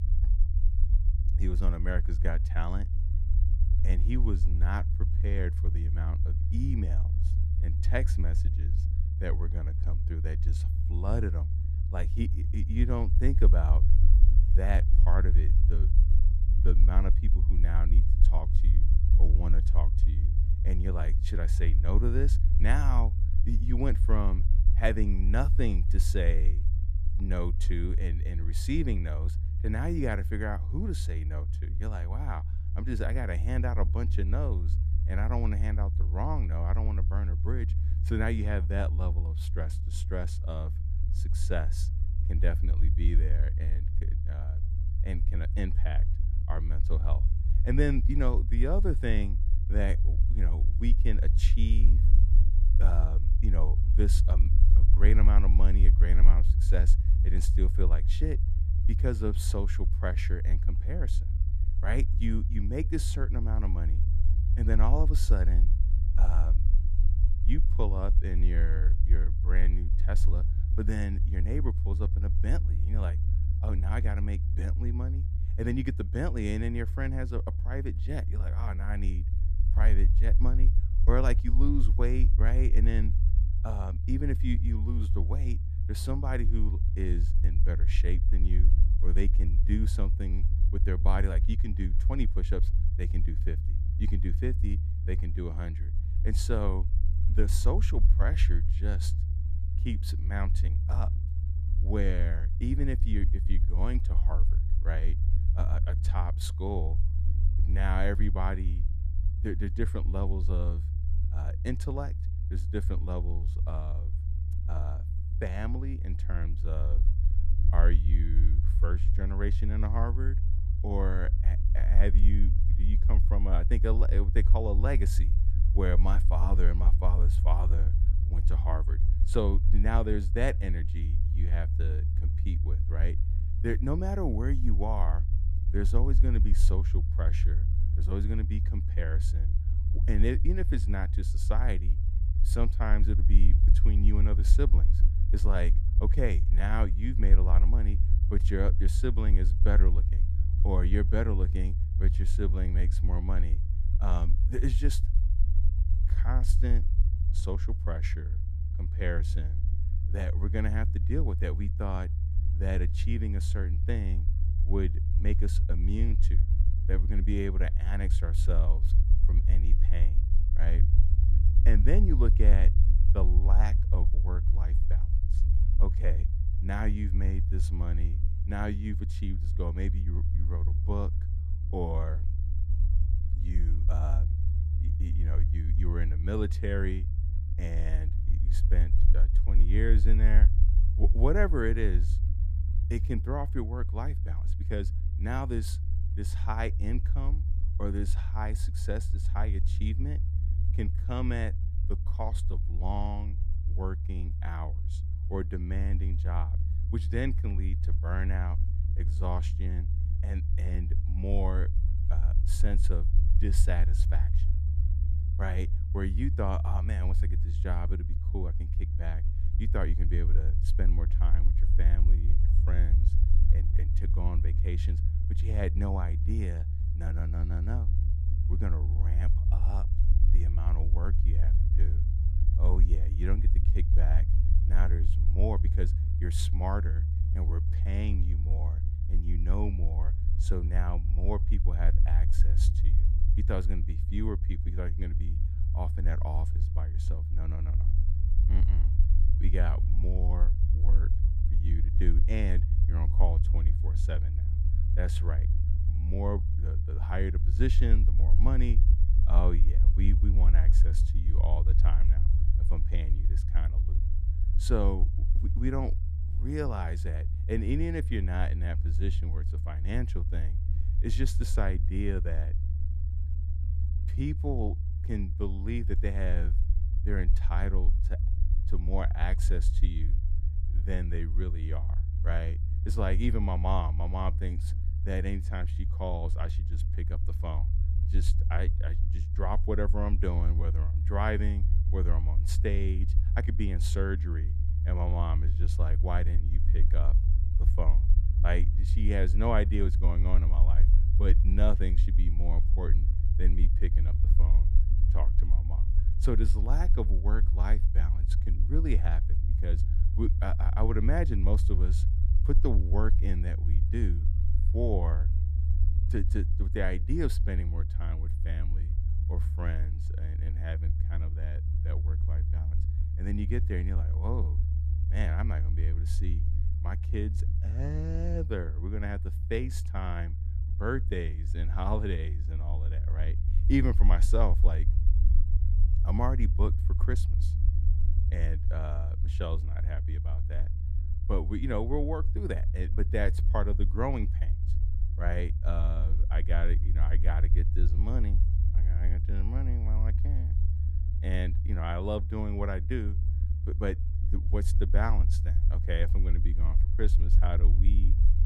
he was on America's Got Talent, and he was not prepared for the amount of emails and text messages that were going to come through that just flooded him. Like he you don't think about that part of it, the the amount of people who now need to talk to you or wanna talk to you. And you're like, should I say no to this? Now you went from having nothing to say no to and, and receiving no's to now you gotta figure out who to say no to. You're like, wow, I'm just I gotta hand out a bunch of no's and I don't wanna hand out the wrong no. I don't wanna burn a bridge. So now you have that level of stress, the stress of success can definitely be there and could uh, and can impact our mental health and then you know the other thing that you know we can achieve um you know this um, a great amount of money a great amount of success and it didn't still feel like shit because of social pressure and comparison right you you make this certain amount of money and then all of a sudden um you pull up in your your brand new tesla but then your neighbor pulls up in a Bentley, and you're like, oh, now I gotta make Bentley money. And then you get the Bentley, and then your friend has a, a private jet. You're like, oh, now I need private jet money. Or like you lose weight, right? And then um, even if you, you lose the weight, there's somebody who is in better shape than you, or they can do something with their body. Like you can do 20 pushups, they can do 50. You can do 50, they can do 100. And so the social pressure just, Keeps mounting up where even if, you, if you're going to Harvard, right, a, a top school, now everybody, there, there are different levels of uh, intellect, there's different levels of uh, family in terms of are you first generation in a Harvard or have you, do you come from, a, I think, a, what they call a legacy where my father and my father's father. Went to Harvard, so now there's that energy you have to compete with, right? There, no matter where you are, there's always going to be social pressure. There's always going to be comparison, and it, even if it's not to society, sometimes it'll be between you and other siblings. It's like, okay, now you've made a lot of money, but your your sibling is better looking, or you're better looking, but your sibling makes more money. Um, it's just constant. Social pressure, comparison—that we're going to have to deal with. That we thought that achieving a certain thing would make us immune to. That we're going to be able to annex ourselves from any pain, right? And then you look at the lack of work-life balance. Okay, now you've made this money. Now you've achieved this goal. Maybe you, you wrote a book, or you, uh, you you know you you were in the military. And you spent uh, 20 years in there, w- whatever it is, it can throw off your work life balance because now this, this high income or this high success, this high achievement can come at the cost of long working hours or a demanding job, which then can lead to burnout, exhaustion, and, and more uh, sense of dissatisfaction right where you thought oh man once i get this job it'll be cool i can kick back you thought you can be able to spend more time with your family and your friends and, and to go on vacations but you had no idea no no no no no we're going to ramp up the amount of work you have to do oh yeah you don't get to kick back now there's more because you're smarter and we're paying you more and you know more so now more people have access to you you thought it was going to be fewer people. You thought you were going to be off in that office by yourself. No, no, no, no. Mm-mm. We got more work for you to do. And you're on call 24 7 now. That's right. More the, the higher the position, the more money. Oh, yeah. We, we want access to you all the time now. If I'm paying you this kind of loot. So we, we don't realize that. And even if you're not in that position where it's a financial thing, it's just this idea that people can believe that they have they're entitled to, to more access to you than they really are right it's like even my mom my mom thinks that anytime she calls i should just pick up the phone just I, I just drop whatever i'm doing whether i'm driving whether i'm on stage i could be in surgery and my mom is just like why didn't you pick up the phone like she has no idea what's going on in my life but nothing should be more important than me picking up the phone to talk to my mom. So, this lack of work life balance can really happen because we, I, I would imagine most of us put the work in that we do for to, to, with the idea of spending more time with family or friends and, and having kind of that, that work life balance. And then you get there and you're like, whoa, man, I'm not gonna be able to see my kids ever. We're gonna have to FaceTime birthdays and holidays and all of that right even for myself like i'm already booked for christmas and uh, michelle's not happy about that but we, you know we'll work through that it, but that's part of the growing pains right uh, i gotta you know i gotta get this money i gotta get this money while i can and you know i love doing what i do but but the, what's the balance then okay if i'm gonna be gone for christmas how do we